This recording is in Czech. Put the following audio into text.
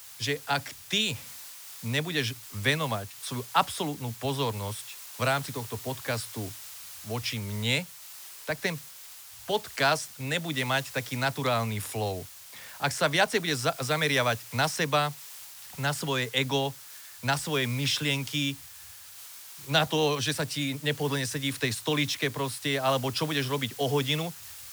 že ak ty nebudeš venovať svoju absolútnu pozornosť v rámci tohto podcastu voči mne, tak ten podcast nebude mať taký naturálny flow. Ak sa viacej bude za- zameriavať na seba, na svoje ego, na svoje myšlienky, na to, že sa ti nepohodlne sedí v tej stoličke proste, alebo čo budeš robiť o hodinu,